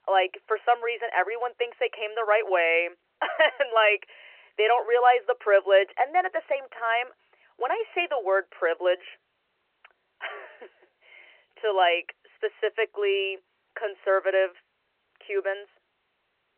like, for some reason, everyone thinks they came the right way and like they don't realize the privilege. And then at the same time, when I say the word privilege to like specifically conservative Cubans,